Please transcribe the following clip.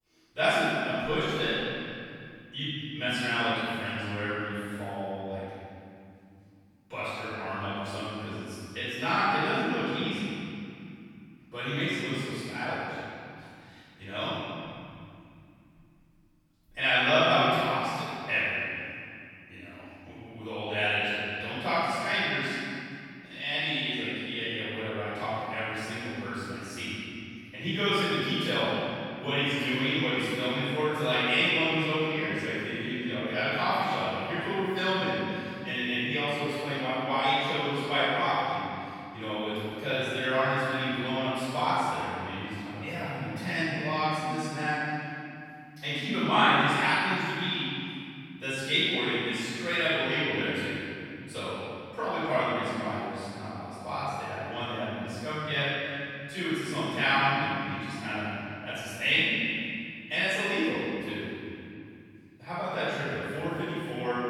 that's a, a push that you mess around with, like your friends or whatever and you fall like bust your arm up or something because it's it's not it doesn't look easy but he makes it look so stylish you know and i love how he talks to everyone you know w- w- with the old adage like don't talk to strangers and he is like yeah yeah whatever i talk to every single person i see and he goes into detail what he's doing, what he's filming for, to like anyone who's open ears, like the you know like at a coffee shop, like here's what we're filming, and and and he also explained why why he chose White Rock, and you know it's because there aren't as many blown up spots there, and he's talking about yeah I'm gonna do ten blocks and this and that, and keep in mind it just happens to be that skateboarding is straight up illegal there too, so probably part of the reason why there's not a lot of spots. They have one they haven't been discovered yet. Two, it's his hometown, and he just kind of. That's his thing. And it's illegal too. How about that trick though? 454.